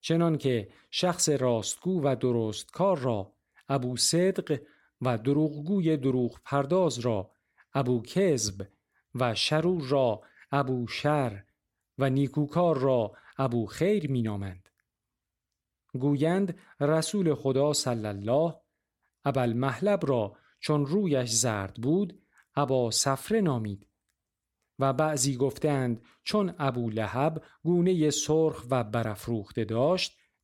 چنان که شخص راستگو و درستکار را ابو صدق و دروغگوی دروغ پرداز را ابو کذب و شرور را ابو شر و نیکوکار را ابو خیر می نامند. گویند رسول خدا صلی الله ابل محلب را چون رویش زرد بود ابا سفره نامید و بعضی گفتند چون ابو لهب گونه سرخ و برافروخته داشت